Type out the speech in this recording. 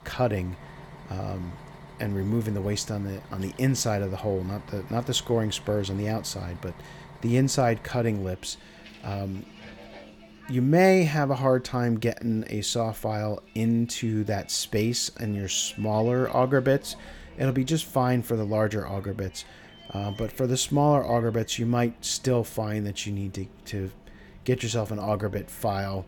cutting um, and removing the waste on the on the inside of the hole, not the not the scoring spurs on the outside, but the inside cutting lips. Um, you may have a hard time getting a saw file into that space and your smaller auger bits it'll be just fine for the larger auger bits uh, but for the smaller auger bits you might still find that you need to, to get yourself an auger bit file